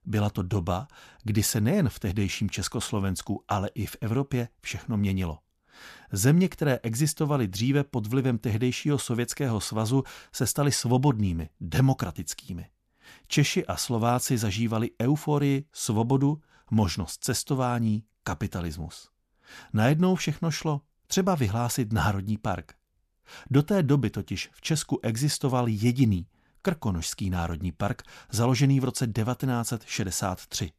Byla to doba, kdy se nejen v tehdejším Československu, ale i v Evropě všechno měnilo. Země, které existovaly dříve pod vlivem tehdejšího Sovětského svazu, se staly svobodnými, demokratickými. Češi a Slováci zažívali euforii, svobodu, možnost cestování, kapitalismus. Najednou všechno šlo? Třeba vyhlásit Národní park. Do té doby totiž v Česku existoval jediný Krkonožský národní park založený v roce 1963.